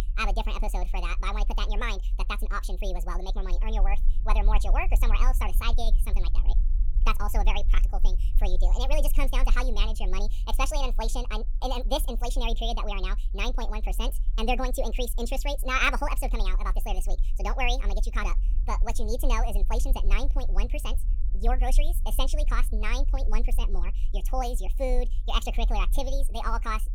i have a different episode for that but i want to put that in your mind that that's an option for you as well to make more money earn your worth whether more at your work or somewhere else start a side gig something like that right that's also a very practical thing for you to do and it really just comes down to how you manage your money especially in inflation i in this inflationary period that we are now, 9.1%, and they're going to increase interest rates. Now, I have a whole episode coming out about this later this week. So don't worry. I'm going to get you caught up. But what you need to know is inflation's at 9.1%. Your groceries essentially cost 9.1% more. Your toys, your food, your extracurricular activities, they all cost